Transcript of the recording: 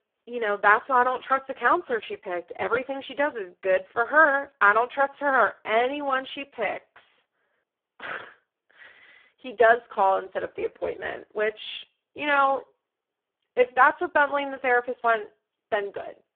"You know, that's why I don't trust the counselor she picked. Everything she does is good for her. I don't trust her or anyone she picks." he does call and set up the appointment, which, you know, if that's what Bentley and the therapist want, then good.